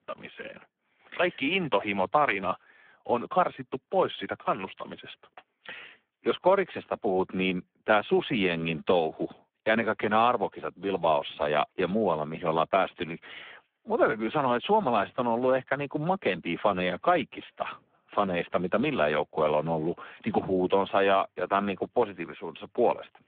Kaikki intohimo tarina on karsittu pois siitä kannustamisesta. Jos koriksesta puhut, niin tämä susiengin touhu ja ennen kaikkea nämä arvokisat Bilbaossa ja, ja muualla, mihin ollaan päästy, niin mutta kyllä sanoa, että suomalaiset on ollut ehkä niin makempia faneja kaikista faneista, mitä millä joukkueella on ollut niin huutonsa ja, ja tämän niin positiivisuudessa puolesta.